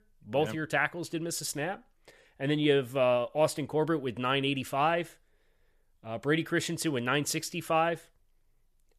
Both yep. of your tackles did miss a snap. And then you have uh, Austin Corbett with 985. Uh, Brady Christensen with